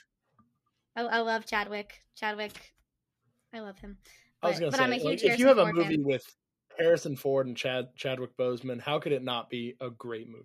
I love Chadwick. Chadwick. I love him. But, I was gonna but say like, if Harrison you have a Ford movie fan. with Harrison Ford and Chad Chadwick Bozeman, how could it not be a great